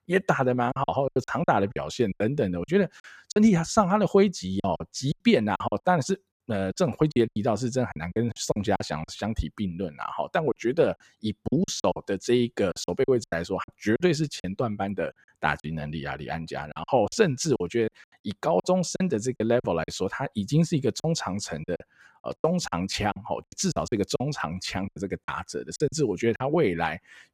也打得蛮好，还有长打的表现等等的，我觉得整体上他的挥击哦，即便啊哈，但是。呃，这种挥的力道是真的很难跟宋家祥相提并论啊！哈，但我觉得以捕手的这一个守备位置来说，他绝对是前段班的打击能力啊，李安家。然后，甚至我觉得以高中生的这个 level 来说，他已经是一个中长程的呃中长枪，哈、哦，就至少是一个中长枪的这个打者的，甚至我觉得他未来